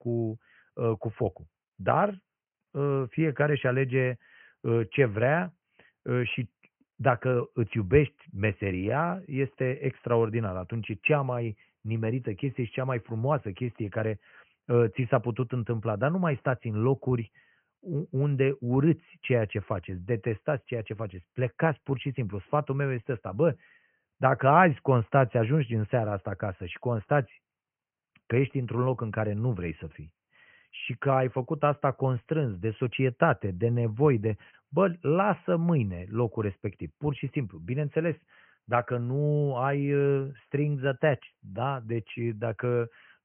cu focul. Dar fiecare și alege ce vrea și dacă îți iubești meseria, este extraordinar. Atunci e cea mai nimerită chestie și cea mai frumoasă chestie care ți s-a putut întâmpla. Dar nu mai stați în locuri, unde urâți ceea ce faceți, detestați ceea ce faceți, plecați pur și simplu. Sfatul meu este ăsta, bă, dacă azi constați, ajungi din seara asta acasă și constați că ești într-un loc în care nu vrei să fii și că ai făcut asta constrâns de societate, de nevoi, de... bă, lasă mâine locul respectiv, pur și simplu. Bineînțeles, dacă nu ai uh, strings attached, da? Deci dacă